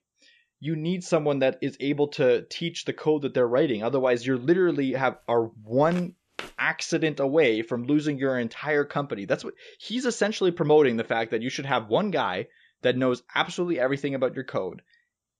you need someone that is able to teach the code that they're writing. Otherwise, you're literally have are one accident away from losing your entire company. That's what he's essentially promoting: the fact that you should have one guy that knows absolutely everything about your code.